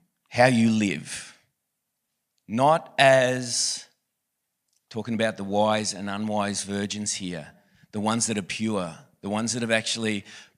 how you live. Not as talking about the wise and unwise virgins here, the ones that are pure, the ones that have actually